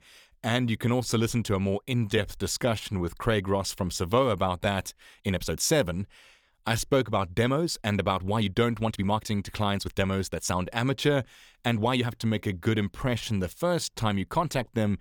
and you can also listen to a more in depth discussion with Craig Ross from Savo about that in episode 7. I spoke about demos and about why you don't want to be marketing to clients with demos that sound amateur, and why you have to make a good impression the first time you contact them